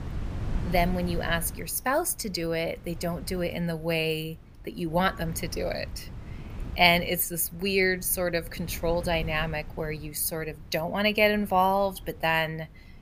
then when you ask your spouse to do it they don't do it in the way that you want them to do it and it's this weird sort of control dynamic where you sort of don't want to get involved, but then